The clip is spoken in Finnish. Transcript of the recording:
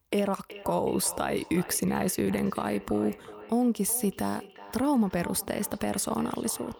erakkous tai yksinäisyyden kaipuu onkin sitä traumaperusteista